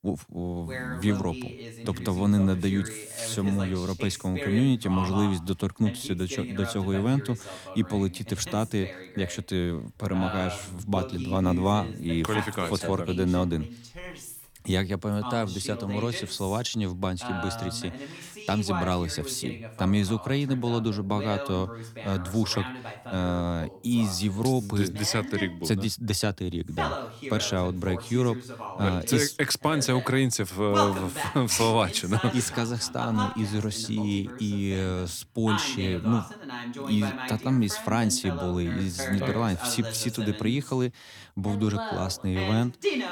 в, в, в Європу. Тобто вони надають всьому європейському ком'юніті можливість доторкнутися до, до цього івенту і полетіти в Штати, якщо ти перемагаєш в батлі 2 на 2 і фотворк 1 на 1. Як я пам'ятаю, в 2010 році в Словаччині в Банській Бистриці, там зібралися всі. Там із України було дуже багато двушок, і з Європи. Десятий рік Це був. Це да? десятий рік, так. Да. Перший Outbreak Europe. Це із... експансія українців в... В... в Словаччину. Із Казахстану, і з Росії, і з Польщі. Ну, та із... там, із Франції були, із Нідерландів. Всі, всі туди приїхали. Був дуже класний івент.